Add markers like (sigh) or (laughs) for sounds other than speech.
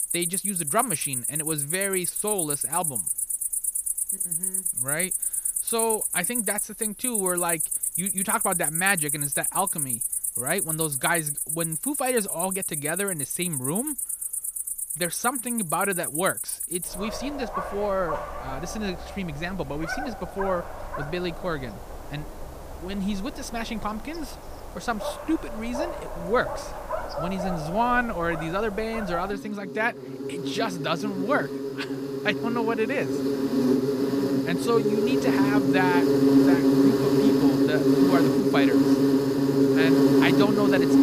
they just used a drum machine, and it was a very soulless album, mm-hmm. right? So I think that's the thing too, where like you you talk about that magic and it's that alchemy, right? When those guys, when Foo Fighters all get together in the same room. There's something about it that works. It's we've seen this before. Uh, this is an extreme example, but we've seen this before with Billy Corgan. And when he's with the Smashing Pumpkins, for some stupid reason, it works. When he's in Zwan or these other bands or other things like that, it just doesn't work. (laughs) I don't know what it is. Mm-hmm. And so you need to have that that group of people that who are the Foo Fighters. And I don't know that it's